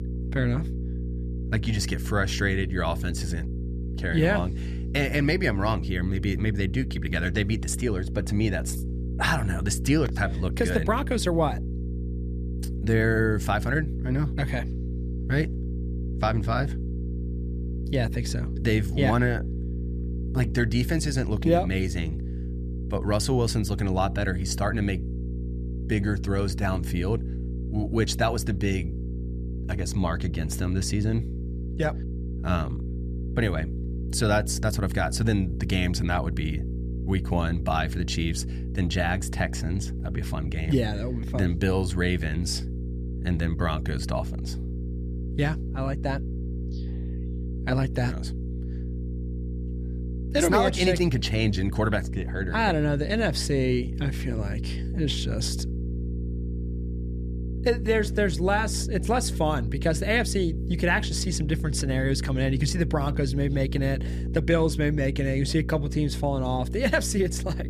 Fair enough. Like, you just get frustrated. Your offense isn't carrying yeah. along. And, and maybe I'm wrong here. Maybe maybe they do keep it together. They beat the Steelers, but to me, that's... I don't know. The Steelers type to look Because the Broncos are what? They're 500 right now. Okay. Right? Five and five? Yeah, I think so. They've yeah. won a... Like, their defense isn't looking yep. amazing, but Russell Wilson's looking a lot better. He's starting to make Bigger throws downfield, which that was the big, I guess, mark against them this season. Yep. Um, but anyway, so that's that's what I've got. So then the games, and that would be week one, bye for the Chiefs. Then Jags, Texans, that'd be a fun game. Yeah, that would be fun. Then Bills, Ravens, and then Broncos, Dolphins. Yeah, I like that. I like that. It's not, be not like anything could change, and quarterbacks get hurt. or anybody. I don't know the NFC. I feel like is just. There's, there's less, it's less fun because the AFC, you could actually see some different scenarios coming in. You can see the Broncos may making it, the Bills may making it, you see a couple teams falling off the NFC. It's